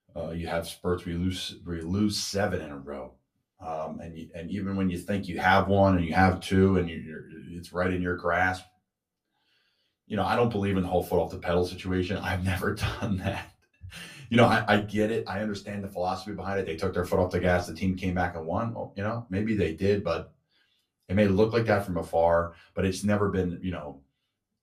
You have spurts where you lose lose seven in a row, Um, and and even when you think you have one and you have two and you're it's right in your grasp. You know, I don't believe in the whole foot-off-the-pedal situation. I've never done that. You know, I, I get it. I understand the philosophy behind it. They took their foot off the gas. The team came back and won. Well, You know, maybe they did, but it may look like that from afar. But it's never been, you know,